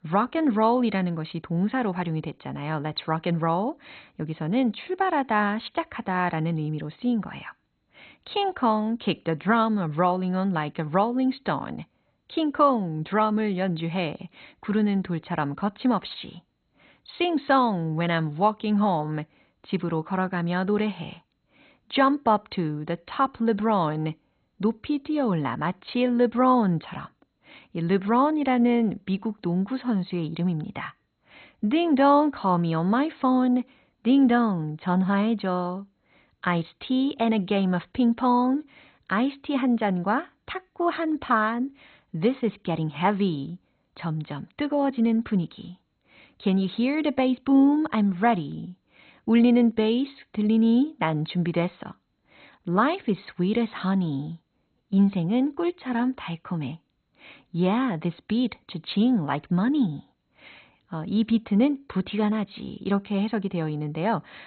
rock and roll이라는 것이 동사로 활용이 됐잖아요. Let's rock and roll. 여기서는 출발하다, 시작하다라는 의미로 쓰인 거예요. King Kong kick the drum, rolling on like a Rolling Stone. King Kong 드럼을 연주해, 구르는 돌처럼 거침없이. Sing song when I'm walking home. 집으로 걸어가며 노래해. Jump up to the top, LeBron. 높이 뛰어올라, 마치 LeBron처럼. LeBron이라는 미국 농구 선수의 이름입니다. Ding dong, call me on my phone. Ding dong, 전화해 줘. Ice tea and a game of ping pong. 아이스티 한 잔과 탁구 한 판. This is getting heavy. 점점 뜨거워지는 분위기. Can you hear the bass boom? I'm ready. 울리는 베이스 들리니 난 준비됐어. Life is sweet as honey. 인생은 꿀처럼 달콤해. Yeah, this beat, cha-ching, like money. 어, 이 비트는 부티가 나지. 이렇게 해석이 되어 있는데요.